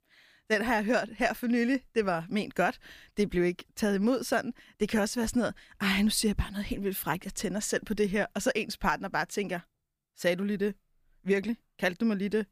Den har jeg hørt her for nylig. Det var ment godt. Det blev ikke taget imod sådan. Det kan også være sådan noget, ej, nu siger jeg bare noget helt vildt frækt. Jeg tænder selv på det her. Og så ens partner bare tænker, sagde du lige det? Virkelig? Kaldte du mig lige det?